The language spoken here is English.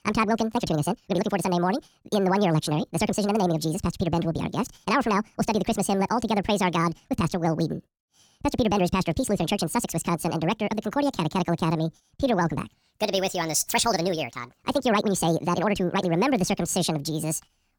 I'm Todd Wilkin. Thanks for tuning us in. We're going to be looking forward to Sunday morning in the one year lectionary, The Circumcision and the Naming of Jesus. Pastor Peter Bender will be our guest. An hour from now, we'll study the Christmas hymn, Let All Together Praise Our God, with Pastor Will Whedon. Pastor Peter Bender is pastor of Peace Lutheran Church in Sussex, Wisconsin, and director of the Concordia Catechetical Academy. Peter, welcome back. Good to be with you on this threshold of a new year, Todd. I think you're right when you say that in order to rightly remember the circumcision of Jesus,